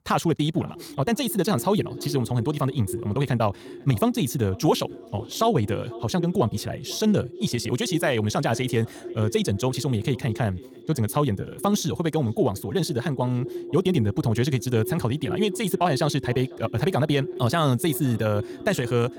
踏出了第一步了嘛。哦，但这一次的这场操演哦，其实我们从很多地方的影子，我们都可以看到美方这一次的着手。哦，稍微的，好像跟过往比起来深了一些些。我觉得，其实，在我们上架的这一天，呃，这一整周，其实我们也可以看一看，就整个操演的方式会不会跟我们过往所认识的汉光。有点点的不同，我觉得是可以值得参考的一点啦，因为这一次包含像是台北呃呃台北港那边哦、呃，像这一次的淡水河